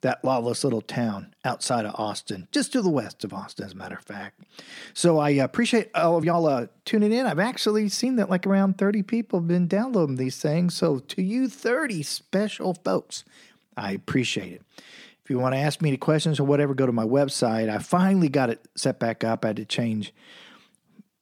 that lawless little town outside of austin just to the west of austin as a matter of fact so i appreciate all of y'all uh, tuning in i've actually seen that like around 30 people have been downloading these things so to you 30 special folks i appreciate it if you want to ask me any questions or whatever go to my website i finally got it set back up i had to change